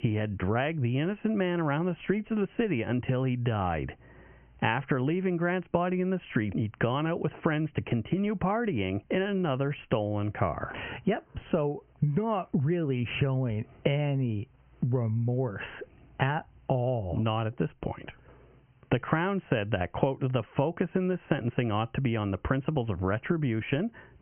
he had dragged the innocent man around the streets of the city until he died. After leaving Grant's body in the street, he'd gone out with friends to continue partying in another stolen car. Yep. So, not really showing. Any remorse at all? Not at this point. The Crown said that quote the focus in this sentencing ought to be on the principles of retribution,